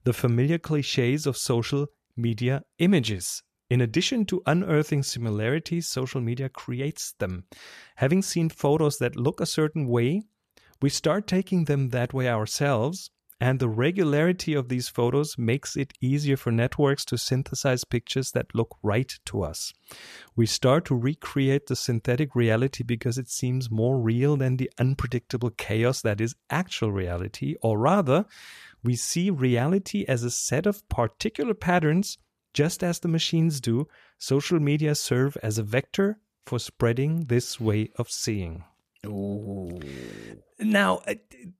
the familiar cliches of social media images. In addition to unearthing similarities social media creates them. Having seen photos that look a certain way, we start taking them that way ourselves. And the regularity of these photos makes it easier for networks to synthesize pictures that look right to us. We start to recreate the synthetic reality because it seems more real than the unpredictable chaos that is actual reality. Or rather, we see reality as a set of particular patterns, just as the machines do. Social media serve as a vector for spreading this way of seeing. Ooh. Now,